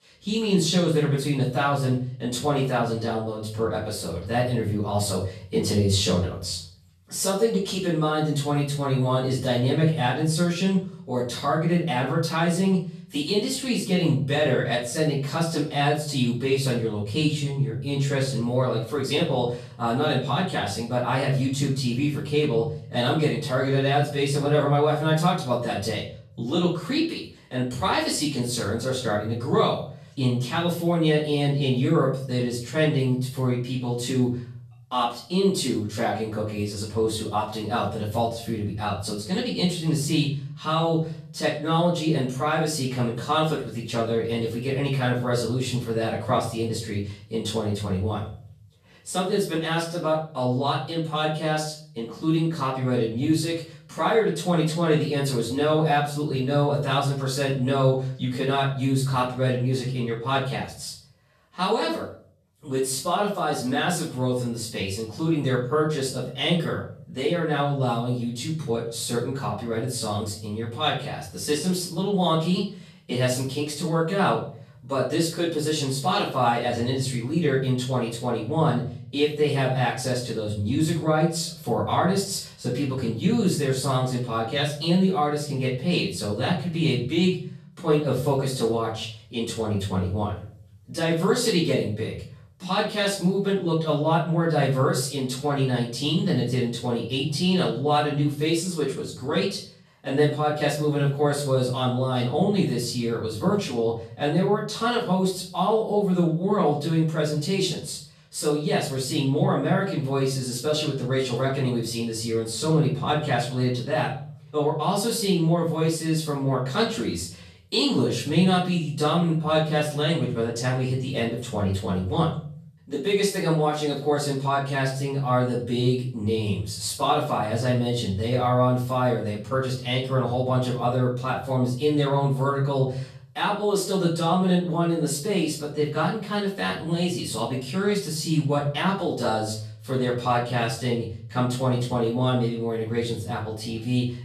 he means shows that are between 1,000 and 20,000 downloads per episode. That interview also in today's show notes something to keep in mind in 2021 is dynamic ad insertion or targeted advertising the industry is getting better at sending custom ads to you based on your location your interests and more like for example uh, not in podcasting but i have youtube tv for cable and i'm getting targeted ads based on whatever my wife and i talked about that day little creepy and privacy concerns are starting to grow in california and in europe that is trending for people to Opt into tracking cookies as opposed to opting out. The default is for you to be out. So it's going to be interesting to see how technology and privacy come in conflict with each other and if we get any kind of resolution for that across the industry in 2021. Something that's been asked about a lot in podcasts, including copyrighted music. Prior to 2020, the answer was no, absolutely no, a thousand percent no, you cannot use copyrighted music in your podcasts. However, with Spotify's massive growth in the space, including their purchase of Anchor, they are now allowing you to put certain copyrighted songs in your podcast. The system's a little wonky. It has some kinks to work out, but this could position Spotify as an industry leader in 2021 if they have access to those music rights for artists so people can use their songs in podcasts and the artists can get paid. So that could be a big point of focus to watch in 2021. Diversity getting big. Podcast movement looked a lot more diverse in 2019 than it did in 2018. A lot of new faces, which was great. And then, podcast movement, of course, was online only this year. It was virtual, and there were a ton of hosts all over the world doing presentations. So, yes, we're seeing more American voices, especially with the racial reckoning we've seen this year and so many podcasts related to that. But we're also seeing more voices from more countries. English may not be the dominant podcast language by the time we hit the end of 2021. The biggest thing I'm watching, of course, in podcasting are the big names. Spotify, as I mentioned, they are on fire. They purchased Anchor and a whole bunch of other platforms in their own vertical. Apple is still the dominant one in the space, but they've gotten kind of fat and lazy. So I'll be curious to see what Apple does for their podcasting come 2021, maybe more integrations to Apple TV